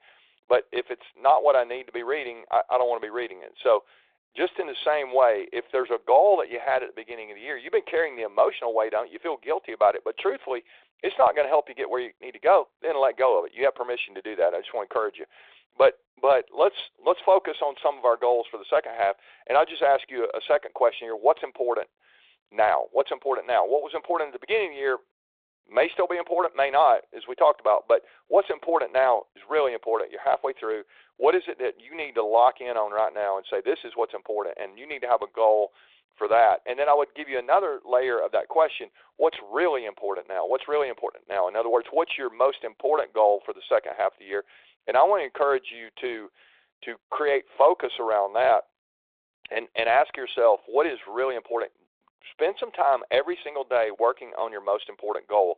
but if it's not what I need to be reading, I, I don't want to be reading it. So just in the same way if there's a goal that you had at the beginning of the year you've been carrying the emotional weight on you feel guilty about it but truthfully it's not going to help you get where you need to go then let go of it you have permission to do that i just want to encourage you but but let's let's focus on some of our goals for the second half and i'll just ask you a second question here what's important now what's important now what was important at the beginning of the year may still be important may not as we talked about but what's important now is really important you're halfway through what is it that you need to lock in on right now and say this is what's important and you need to have a goal for that and then I would give you another layer of that question what's really important now what's really important now in other words what's your most important goal for the second half of the year and i want to encourage you to to create focus around that and, and ask yourself what is really important spend some time every single day working on your most important goal